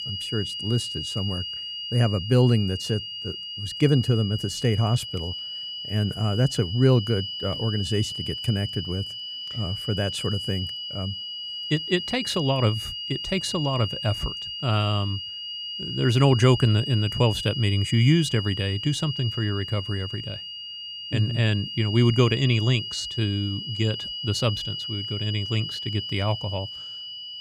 I'm sure it's listed somewhere. They have a building that's at that was given to them at the state hospital, and uh, that's a real good uh, organization to get connected with uh, for that sort of thing. Um, it, it takes a lot of it takes a lot of effort. Um, there's an old joke in the in the twelve step meetings. You used every day. Do something for your recovery every day. And mm-hmm. and you know we would go to any links to get the substance. We would go to any links to get the alcohol.